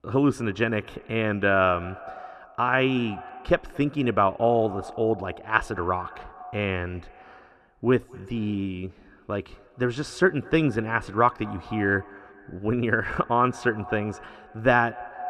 hallucinogenic, and um, I kept thinking about all this old like acid rock, and with the like, there's just certain things in acid rock that you hear when you're on certain things that.